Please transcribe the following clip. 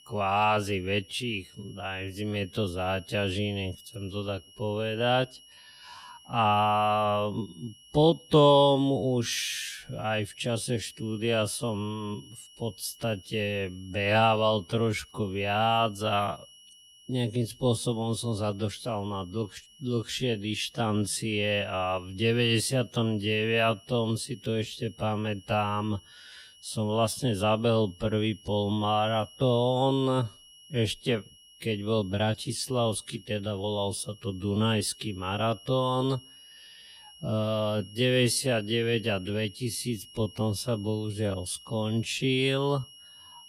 kvázi väčších, daj zime to záťaží, nechcem to tak povedať. A potom už aj v čase štúdia som v podstate behával trošku viac a nejakým spôsobom som sa doštal na dlhšie distancie a v 99. si to ešte pamätám, som vlastne zabehol prvý polmaratón, ešte keď bol bratislavský, teda volal sa to Dunajský maratón. 99 a 2000 potom sa bohužiaľ skončil